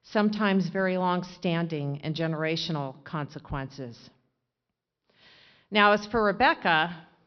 sometimes very long standing and generational consequences. Now, as for Rebecca,